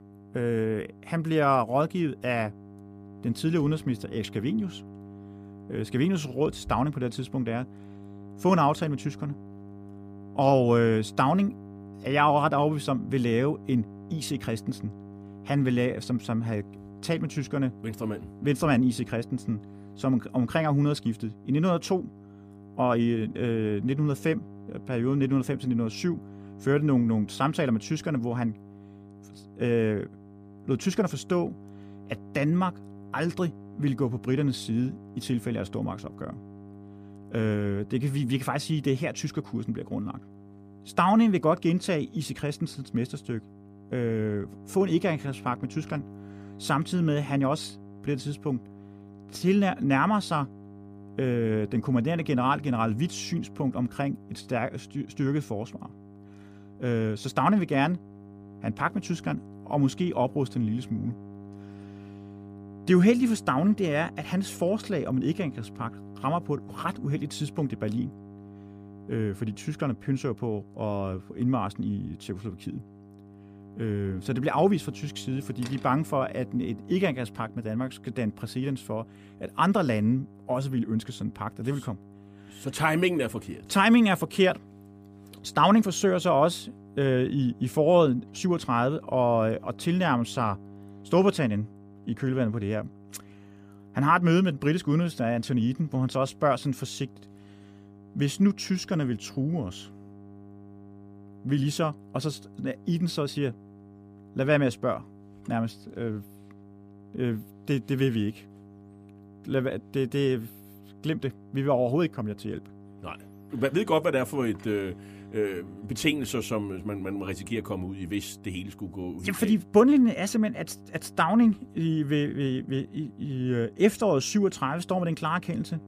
han bliver rådgivet af den tidlige udenrigsminister Erik Skavinius. Øh, råd til Stavning på det her tidspunkt er, at få en aftale med tyskerne. Og øh, Stavning, er jeg jo ret overbevist om, vil lave en IC Christensen. Han vil lave, som, som havde talt med tyskerne. Venstremand. Venstremand Ise Christensen, som omkring 100 skiftet. I 1902 og i øh, 1905, perioden 1905-1907, førte nogle, nogle, samtaler med tyskerne, hvor han øh, lod tyskerne forstå, at Danmark aldrig ville gå på britternes side i tilfælde af stormagsopgør. Øh, kan, vi, vi kan faktisk sige, det er her, tyskerkursen bliver grundlagt. Stavning vil godt gentage Ise Christensens mesterstykke. Øh, få en ikke med Tyskland, samtidig med, at han jo også på det her tidspunkt tilnærmer sig øh, den kommanderende general, general Witts synspunkt omkring et stærk, styrket forsvar. Øh, så Stavning vil gerne have en pakke med tyskerne og måske opruste en lille smule. Det uheldige for Stavning, det er, at hans forslag om en ikkeangrebspakke rammer på et ret uheldigt tidspunkt i Berlin. Øh, fordi tyskerne pynser jo på at indmarsen i Tjekoslovakiet. Så det bliver afvist fra tysk side, fordi de er bange for, at et ikke-angrebspagt med Danmark skal danne præsidens for, at andre lande også ville ønske sådan en pagt, og det vil komme. Så timingen er forkert? Timingen er forkert. Stavning forsøger så også i, øh, i foråret 37 og, og tilnærme sig Storbritannien i kølvandet på det her. Han har et møde med den britiske udenrigsminister Anthony Eden, hvor han så også spørger sådan forsigtigt, hvis nu tyskerne vil true os, vil I så, og så, Eden så siger, Lad være med at spørge, nærmest. Øh, øh, det, det vil vi ikke. Glem det. det vi vil overhovedet ikke komme jer til hjælp. Nej. Jeg ved godt, hvad det er for et, øh, betingelser, som man, man risikerer at komme ud i, hvis det hele skulle gå ud. Ja, fordi bundlinjen er simpelthen, at Stavning at i, ved, ved, ved, i, i øh, efteråret 37 står med den klare kendelse.